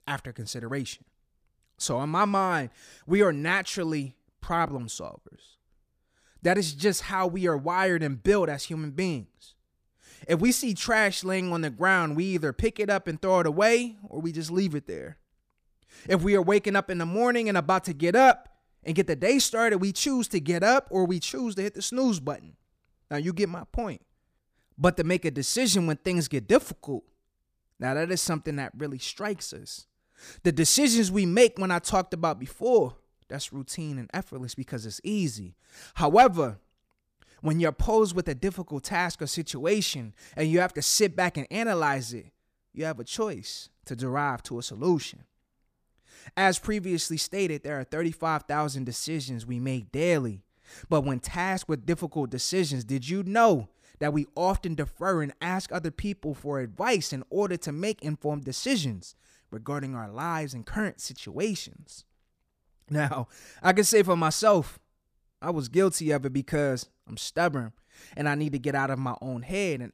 after consideration. So, in my mind, we are naturally problem solvers. That is just how we are wired and built as human beings. If we see trash laying on the ground, we either pick it up and throw it away or we just leave it there. If we are waking up in the morning and about to get up and get the day started, we choose to get up or we choose to hit the snooze button. Now, you get my point. But to make a decision when things get difficult, now that is something that really strikes us. The decisions we make when I talked about before. That's routine and effortless because it's easy. However, when you're posed with a difficult task or situation and you have to sit back and analyze it, you have a choice to derive to a solution. As previously stated, there are 35,000 decisions we make daily. But when tasked with difficult decisions, did you know that we often defer and ask other people for advice in order to make informed decisions regarding our lives and current situations? Now, I can say for myself, I was guilty of it because I'm stubborn and I need to get out of my own head and